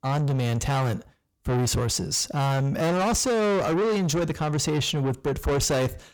on-demand talent. For resources um, and also i really enjoyed the conversation with britt forsyth